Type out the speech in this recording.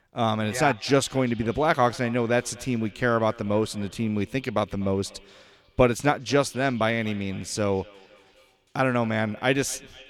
Um, and it's yeah. not just going to be the Blackhawks. I know that's the team we care about the most and the team we think about the most, but it's not just them by any means. So I don't know, man. I just,